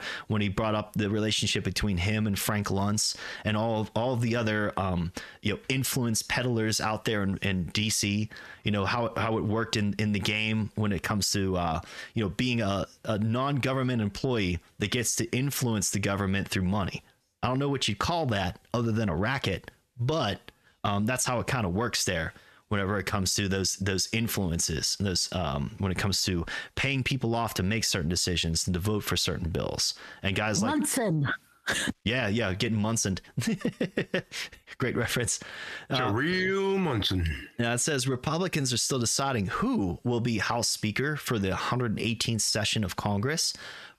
when he brought up the relationship between him and Frank Luntz and all of, all of the other um, you know influence peddlers out there in, in D.C. You know how, how it worked in, in the game when it comes to uh, you know being a, a non-government employee that gets to influence the government through money. I don't know what you'd call that other than a racket, but um, that's how it kind of works there. Whenever it comes to those those influences, those um, when it comes to paying people off to make certain decisions and to vote for certain bills, and guys Munson. like Munson, yeah, yeah, getting Munson great reference, real um, Munson. Now it says Republicans are still deciding who will be House Speaker for the 118th session of Congress,